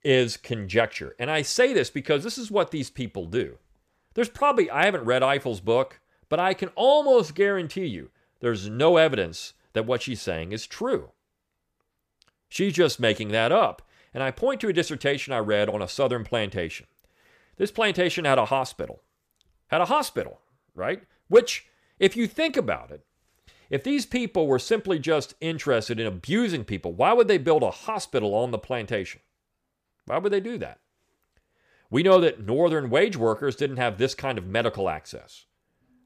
is conjecture. And I say this because this is what these people do. There's probably, I haven't read Eiffel's book, but I can almost guarantee you there's no evidence that what she's saying is true. She's just making that up. And I point to a dissertation I read on a southern plantation. This plantation had a hospital. Had a hospital, right? Which, if you think about it, if these people were simply just interested in abusing people, why would they build a hospital on the plantation? Why would they do that? We know that northern wage workers didn't have this kind of medical access.